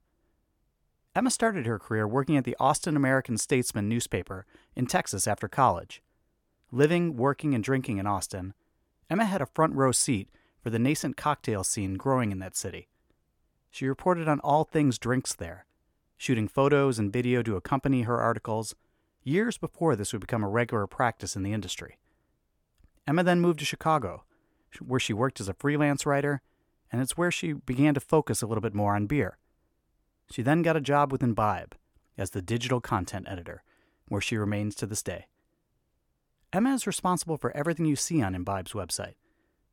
Emma started her career working at the Austin American Statesman newspaper in Texas after college. Living, working and drinking in Austin, Emma had a front row seat for the nascent cocktail scene growing in that city. She reported on all things drinks there, shooting photos and video to accompany her articles, years before this would become a regular practice in the industry. Emma then moved to Chicago, where she worked as a freelance writer, and it's where she began to focus a little bit more on beer. She then got a job with Imbibe as the digital content editor, where she remains to this day. Emma is responsible for everything you see on Imbibe's website.